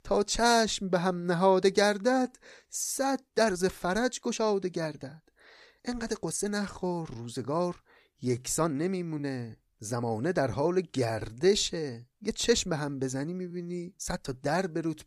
تا چشم به هم نهاده گردد صد درز فرج گشاده گردد انقدر قصه نخور روزگار یکسان نمیمونه زمانه در حال گردشه یه چشم به هم بزنی میبینی صد تا در به روت